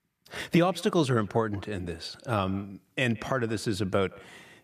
The obstacles are important in this. Um, and part of this is about